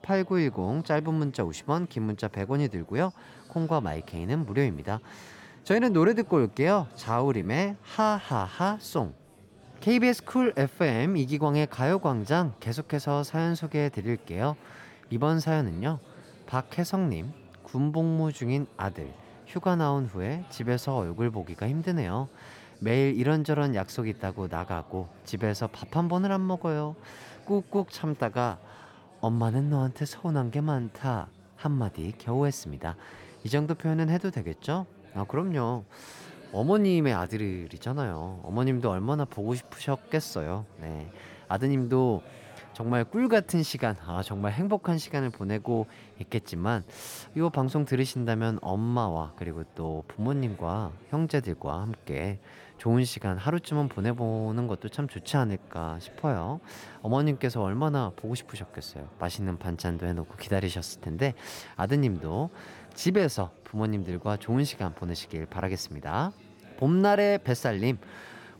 짧은 문자 50원 긴 문자 100원이 들고요. 콩과 마이케이는 무료입니다. 저희는 노래 듣고 올게요. 자우림의 하하하 송 KBS 쿨 FM 이기광의 가요광장. 계속해서 사연 소개해 드릴게요. 이번 사연은요. 박혜성님, 군복무 중인 아들. 휴가 나온 후에 집에서 얼굴 보기가 힘드네요. 매일 이런저런 약속 있다고 나가고, 집에서 밥한 번을 안 먹어요. 꾹꾹 참다가, 엄마는 너한테 서운한 게 많다. 한마디 겨우했습니다. 이 정도 표현은 해도 되겠죠? 아, 그럼요. 어머님의 아들이잖아요. 어머님도 얼마나 보고 싶으셨겠어요. 네. 아드님도. 정말 꿀 같은 시간 아 정말 행복한 시간을 보내고 있겠지만 이 방송 들으신다면 엄마와 그리고 또 부모님과 형제들과 함께 좋은 시간 하루쯤은 보내보는 것도 참 좋지 않을까 싶어요 어머님께서 얼마나 보고 싶으셨겠어요 맛있는 반찬도 해놓고 기다리셨을 텐데 아드님도 집에서 부모님들과 좋은 시간 보내시길 바라겠습니다 봄날의 뱃살님